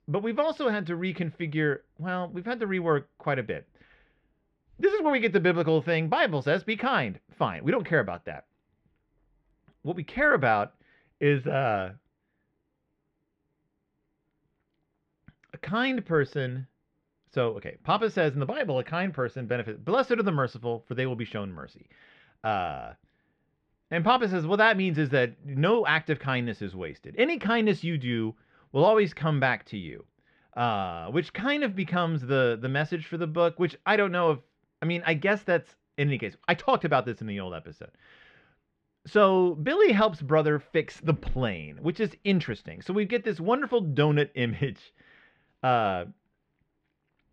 But we've also had to reconfigure... Well, we've had to rework quite a bit. This is where we get the biblical thing. Bible says, be kind. Fine. We don't care about that. What we care about is... Uh, a kind person... So, okay. Papa says in the Bible, a kind person benefits... Blessed are the merciful, for they will be shown mercy. Uh... And Papa says, "What that means is that no act of kindness is wasted. Any kindness you do will always come back to you," uh, which kind of becomes the, the message for the book. Which I don't know if I mean. I guess that's in any case. I talked about this in the old episode. So Billy helps brother fix the plane, which is interesting. So we get this wonderful donut image, uh,